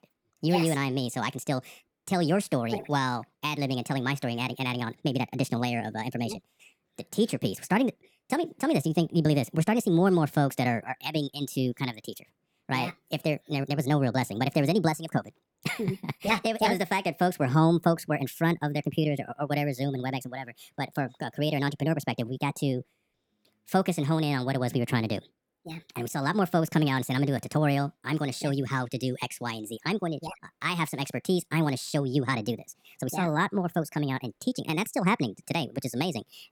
You yes. and you and I and me. So I can still tell your story right. while ad libbing and telling my story and adding and adding on maybe that additional layer of uh, information. Right. The teacher piece starting to. Tell me, tell me this. Do you think do you believe this? We're starting to see more and more folks that are, are ebbing into kind of the teacher, right? Yeah. If there there was no real blessing, but if there was any blessing of COVID, mm-hmm. yeah. It, yeah. it was the fact that folks were home, folks were in front of their computers or, or or whatever Zoom and WebEx and whatever. But for a creator and entrepreneur perspective, we got to focus and hone in on what it was we were trying to do. Yeah, and we saw a lot more folks coming out and saying, "I'm gonna do a tutorial." i'm going to show yeah. you how to do x y and z i'm going to yeah uh, i have some expertise i want to show you how to do this so we yeah. saw a lot more folks coming out and teaching and that's still happening today which is amazing